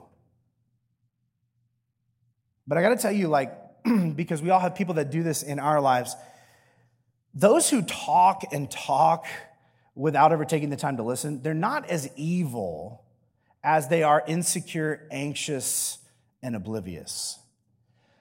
But I got to tell you, like, because we all have people that do this in our lives, those who talk and talk without ever taking the time to listen, they're not as evil. As they are insecure, anxious, and oblivious.